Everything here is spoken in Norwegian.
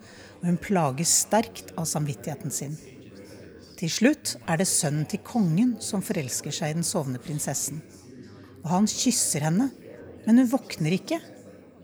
og hun plages sterkt av samvittigheten sin. Til slutt er det sønnen til kongen som forelsker seg i den sovende prinsessen. Og han kysser henne, men hun våkner ikke.